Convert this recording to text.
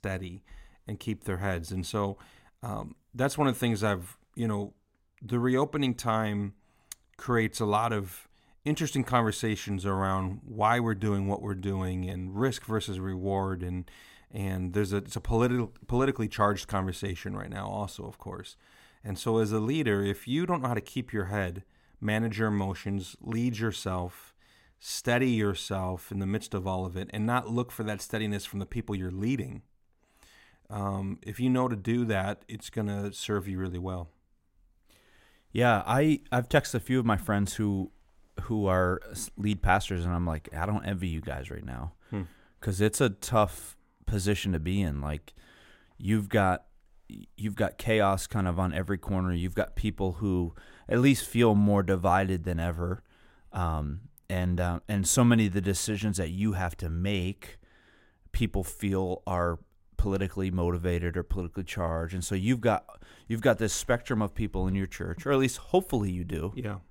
and keep their heads and so um, that's one of the things i've you know the reopening time creates a lot of interesting conversations around why we're doing what we're doing and risk versus reward and and there's a, it's a political politically charged conversation right now also of course and so as a leader if you don't know how to keep your head manage your emotions lead yourself Steady yourself in the midst of all of it, and not look for that steadiness from the people you're leading. Um, if you know to do that, it's gonna serve you really well. Yeah, I I've texted a few of my friends who who are lead pastors, and I'm like, I don't envy you guys right now because hmm. it's a tough position to be in. Like, you've got you've got chaos kind of on every corner. You've got people who at least feel more divided than ever. Um, and, uh, and so many of the decisions that you have to make people feel are politically motivated or politically charged and so you've got you've got this spectrum of people in your church or at least hopefully you do yeah